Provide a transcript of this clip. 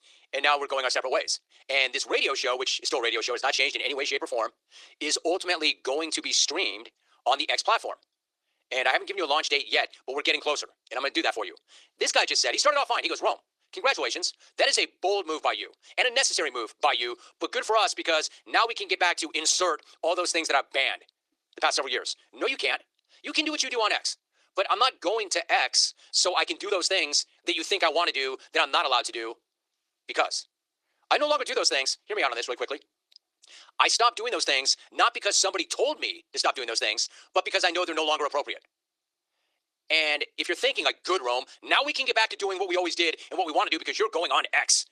and now we're going our separate ways and this radio show which is still a radio show it has not changed in any way shape or form is ultimately going to be streamed on the x platform and I haven't given you a launch date yet, but we're getting closer. And I'm gonna do that for you. This guy just said, he started off fine. He goes, Rome, congratulations. That is a bold move by you and a necessary move by you, but good for us because now we can get back to insert all those things that I banned the past several years. No, you can't. You can do what you do on X, but I'm not going to X. So, I can do those things that you think I want to do that I'm not allowed to do because I no longer do those things. Hear me out on this really quickly. I stopped doing those things not because somebody told me to stop doing those things, but because I know they're no longer appropriate. And if you're thinking like good Rome, now we can get back to doing what we always did and what we want to do because you're going on X,